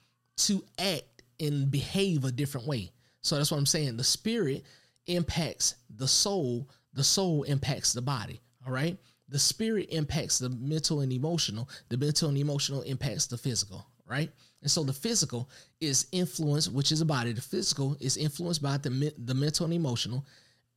to act and behave a different way so that's what I'm saying the spirit impacts the soul the soul impacts the body all right the spirit impacts the mental and emotional the mental and emotional impacts the physical. Right? And so the physical is influenced, which is a body. The physical is influenced by the, the mental and emotional.